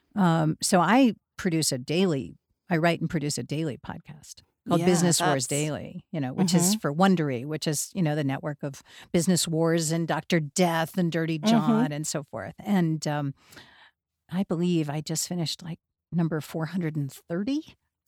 Um, so I produce a daily. I write and produce a daily podcast called yeah, Business Wars Daily. You know, which mm-hmm. is for Wondery, which is you know the network of Business Wars and Dr. Death and Dirty John mm-hmm. and so forth. And um, I believe I just finished like number four hundred and thirty.